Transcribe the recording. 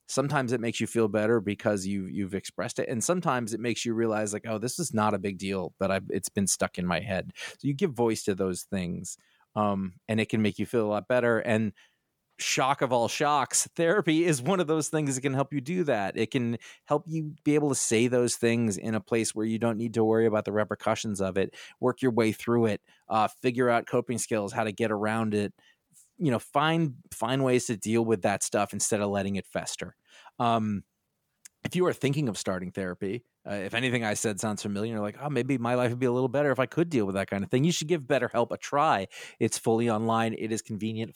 Sometimes it makes you feel better because you've, you've expressed it. And sometimes it makes you realize, like, oh, this is not a big deal, but I've, it's been stuck in my head. So you give voice to those things um, and it can make you feel a lot better. And shock of all shocks, therapy is one of those things that can help you do that. It can help you be able to say those things in a place where you don't need to worry about the repercussions of it, work your way through it, uh, figure out coping skills, how to get around it you know find find ways to deal with that stuff instead of letting it fester um, if you are thinking of starting therapy uh, if anything i said sounds familiar you're like oh maybe my life would be a little better if i could deal with that kind of thing you should give BetterHelp a try it's fully online it is convenient